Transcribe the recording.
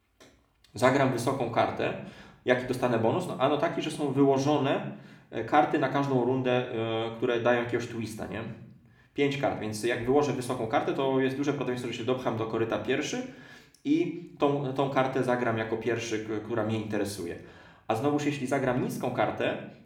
zagram wysoką kartę. Jaki dostanę bonus? No, ano taki, że są wyłożone karty na każdą rundę, które dają jakiegoś twista, nie? Pięć kart, więc jak wyłożę wysoką kartę, to jest duże prawdopodobieństwo, że się dopcham do koryta pierwszy i tą, tą kartę zagram jako pierwszy, która mnie interesuje. A znowuż, jeśli zagram niską kartę,